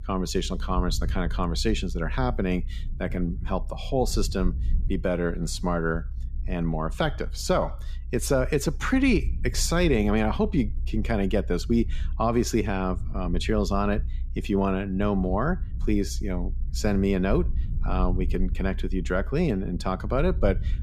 conversational commerce the kind of conversations that are happening that can help the whole system be better and smarter and more effective so it's a it's a pretty exciting i mean i hope you can kind of get this we obviously have uh, materials on it if you want to know more please you know send me a note uh, we can connect with you directly and, and talk about it. But